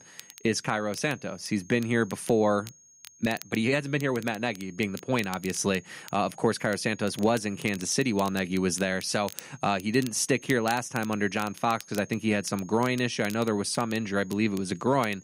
is Cairo Santos. He's been here before, Matt. But he hasn't been here with Matt Nagy, being the point, obviously. Uh, of course, Cairo Santos was in Kansas City while Nagy was there, so uh, he didn't stick here last time under John Fox because I think he had some groin issue. I know there was some injury. I believe it was a groin.